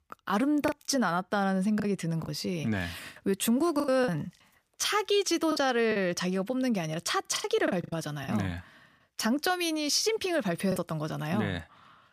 아름답진 않았다라는 생각이 드는 것이. 네. 왜 중국은 차기 지도자를 자기가 뽑는 게 아니라 차, 차기를 발표하잖아요. 네. 장점인이 시진핑을 발표했었던 거잖아요.